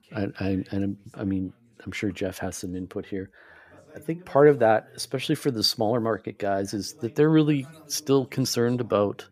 and I, I, I, I mean, I'm sure Jeff has some input here. I think part of that, especially for the smaller market guys, is that they're really still concerned about